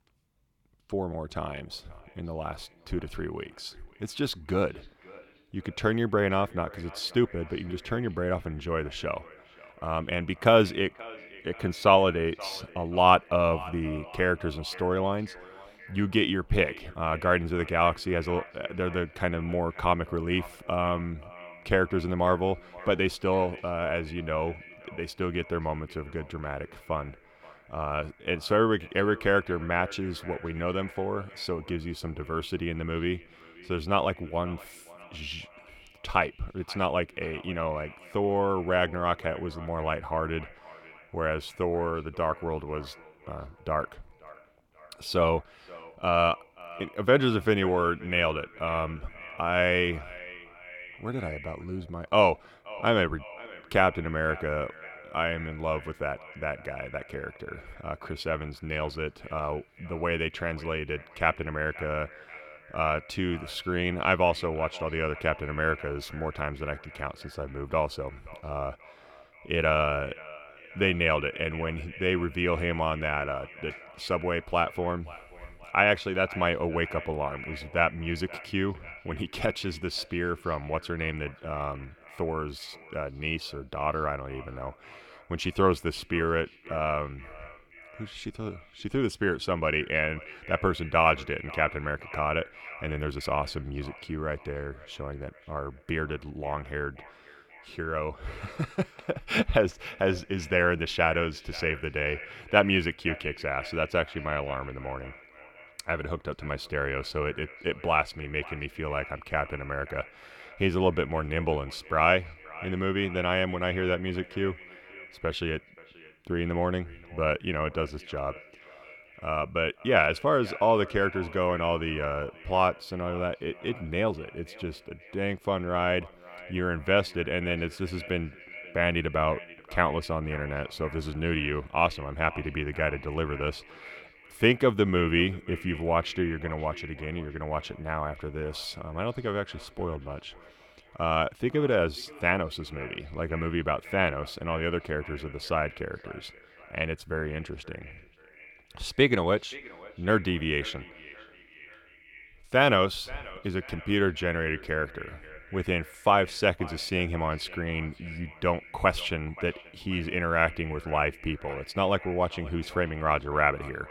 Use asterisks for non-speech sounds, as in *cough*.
four more times in the last two to three weeks it's just good you could turn your brain off not because it's stupid but you can just turn your brain off and enjoy the show um, and because it it consolidates a lot of the characters and storylines you get your pick uh, guardians of the galaxy has a, they're the kind of more comic relief um, characters in the marvel but they still uh, as you know they still get their moments of good dramatic fun uh, and so every, every character matches what we know them for, so it gives you some diversity in the movie. So there's not like one f- sh- type, it's not like a you know, like Thor Ragnarok was more light hearted, whereas Thor the Dark World was uh, dark. So, uh, in Avengers of Any War nailed it. Um, I where did I about lose my oh, I'm a re- Captain America. I am in love with that that guy that character. Uh, Chris Evans nails it. Uh, the way they translated Captain America uh, to the screen. I've also watched all the other Captain Americas more times than I can count since I've moved. Also, uh, it uh, they nailed it. And when they reveal him on that uh, the subway platform, I actually that's my wake up alarm is that music cue when he catches the spear from what's her name that. Um, Thor's uh, niece or daughter—I don't even know—when she throws the spirit, um, who she threw, she threw the spirit. Somebody and that person dodged it, and Captain America caught it. And then there's this awesome music cue right there, showing that our bearded, long-haired hero *laughs* *laughs* has has is there in the shadows to save the day. That music cue kicks ass. So that's actually my alarm in the morning. I have it hooked up to my stereo, so it, it it blasts me, making me feel like I'm Captain America. He's a little bit more nimble and spry in the movie than I am when I hear that music cue, especially at three in the morning, but you know, it does its job. Uh, but yeah, as far as all the characters go and all the uh, plots and all of that, it, it nails it. It's just a dang fun ride, you're invested, and then it's this has been bandied about countless on the internet, so if this is new to you, awesome, I'm happy to be the guy to deliver this. Think of the movie if you've watched it, you're going to watch it again, or you're going to watch it now after this. Um, I don't think I've actually spoiled much. Uh, think of it as Thanos' movie, like a movie about Thanos, and all the other characters are the side characters, and it's very interesting. Speaking of which, nerd deviation Thanos is a computer generated character. Within five seconds of seeing him on screen, you don't question that he's interacting with live people. It's not like we're watching Who's Framing Roger Rabbit here,